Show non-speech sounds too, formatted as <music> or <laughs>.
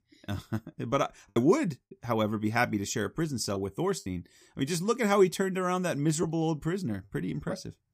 <laughs> but I, I would, however, be happy to share a prison cell with Thorstein. I mean, just look at how he turned around that miserable old prisoner. Pretty impressive.